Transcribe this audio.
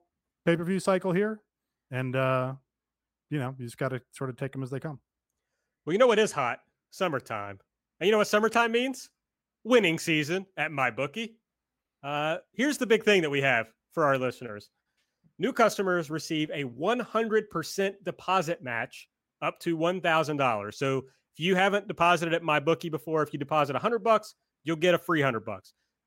pay-per-view cycle here and uh you know you just got to sort of take them as they come well you know what is hot? Summertime. And you know what summertime means? Winning season at MyBookie. Uh here's the big thing that we have for our listeners. New customers receive a 100% deposit match up to $1000. So if you haven't deposited at MyBookie before, if you deposit 100 bucks, you'll get a free 100 bucks.